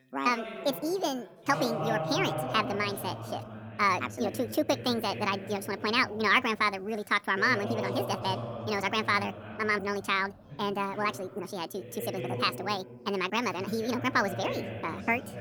right, um, it's even helping your parent have the mindset shift. Uh, Absolutely. you know, two, two quick things that, that I, you know, just want to point out, you know, our grandfather really talked to our mom when he was on his deathbed, you know, it was our grandfather, my mom's an only child. And, uh, well actually, you know, she had two, two siblings, but they passed away. And then my grandmother and he, you know, grandpa was very, uh, hurt